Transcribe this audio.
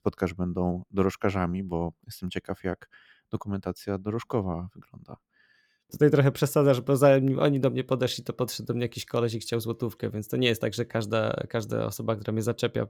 będą dorożkarzami, bo jestem ciekaw, jak dokumentacja dorożkowa wygląda. Tutaj trochę przesadzasz, bo zanim oni do mnie podeszli, to podszedł do mnie jakiś koleś i chciał złotówkę, więc to nie jest tak, że każda, każda osoba, która mnie zaczepia,